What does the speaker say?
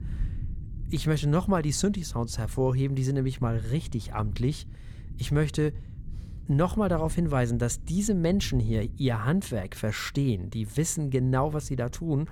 Ich möchte nochmal die Synthie-Sounds hervorheben, die sind nämlich mal richtig amtlich. Ich möchte nochmal darauf hinweisen, dass diese Menschen hier ihr Handwerk verstehen, die wissen genau, was sie da tun